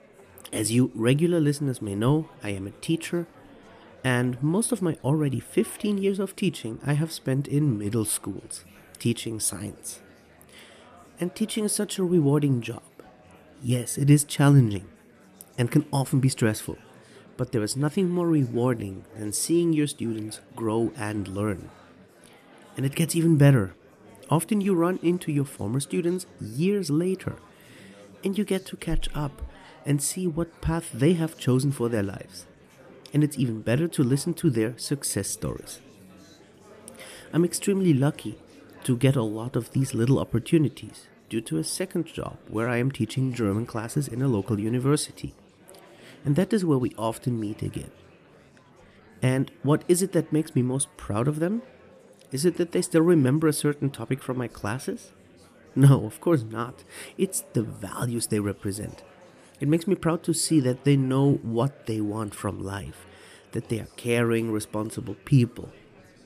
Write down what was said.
As you regular listeners may know, I am a teacher, and most of my already 15 years of teaching I have spent in middle schools, teaching science. And teaching is such a rewarding job. Yes, it is challenging and can often be stressful, but there is nothing more rewarding than seeing your students grow and learn. And it gets even better. Often you run into your former students years later. And you get to catch up and see what path they have chosen for their lives. And it's even better to listen to their success stories. I'm extremely lucky to get a lot of these little opportunities due to a second job where I am teaching German classes in a local university. And that is where we often meet again. And what is it that makes me most proud of them? Is it that they still remember a certain topic from my classes? No, of course not. It's the values they represent. It makes me proud to see that they know what they want from life, that they are caring, responsible people